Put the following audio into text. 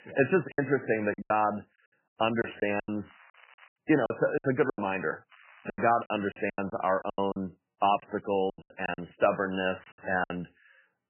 Yes. It's just interesting that God understands. You know, it's a, it's a good reminder that God understands our own obstacles and stubbornness and